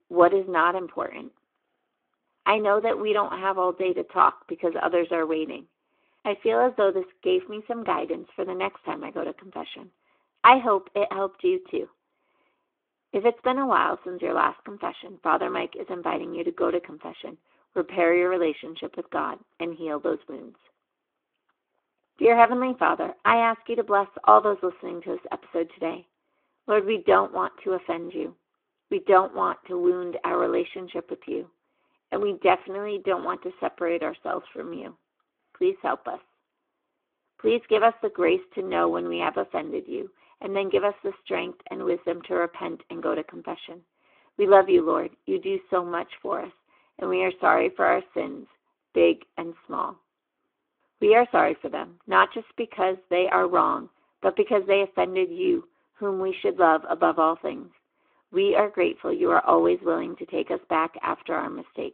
what is not important. I know that we don't have all day to talk because others are waiting. I feel as though this gave me some guidance for the next time I go to confession. I hope it helped you too. If it's been a while since your last confession, Father Mike is inviting you to go to confession, repair your relationship with God, and heal those wounds. Dear Heavenly Father, I ask you to bless all those listening to this episode today. Lord, we don't want to offend you. We don't want to wound our relationship with you. And we definitely don't want to separate ourselves from you. Please help us. Please give us the grace to know when we have offended you, and then give us the strength and wisdom to repent and go to confession. We love you, Lord. You do so much for us, and we are sorry for our sins, big and small. We are sorry for them, not just because they are wrong, but because they offended you, whom we should love above all things. We are grateful you are always willing to take us back after our